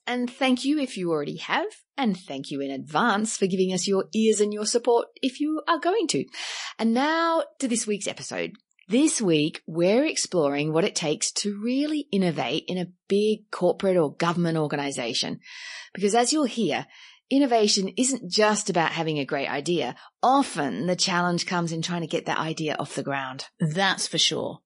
And thank you if you already have. And thank you in advance for giving us your ears and your support if you are going to. And now to this week's episode. This week, we're exploring what it takes to really innovate in a big corporate or government organization. Because as you'll hear, innovation isn't just about having a great idea. Often the challenge comes in trying to get that idea off the ground. That's for sure.